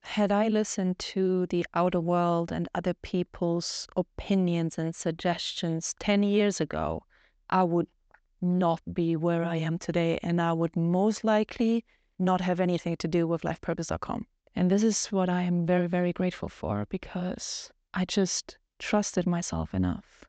Had I listened to the outer world and other people's opinions and suggestions 10 years ago, I would not be where I am today. And I would most likely not have anything to do with lifepurpose.com. And this is what I am very, very grateful for because I just trusted myself enough